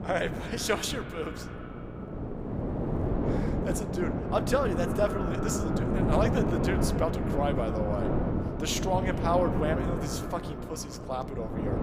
All right, boys, show us your boobs. That's a dude. I'm telling you, that's definitely. This is a dude. I like that the dude's about to cry. By the way, the strong empowered whammy. and all these fucking pussies clapping over here.